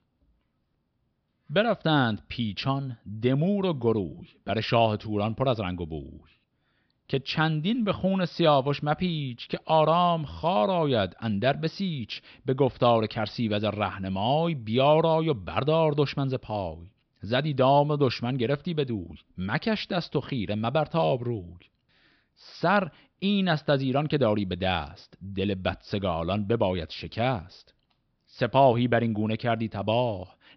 برفتند پیچان دمور و گروی بر شاه توران پر از رنگ و بوی که چندین به خون سیاوش مپیچ که آرام خار آید اندر بسیچ به گفتار کرسی و از رهنمای بیارای و بردار دشمن ز پای زدی دام و دشمن گرفتی به مکش دست و خیره مبرتاب روی سر این است از ایران که داری به دست دل بدسگالان بباید شکست سپاهی بر این گونه کردی تباه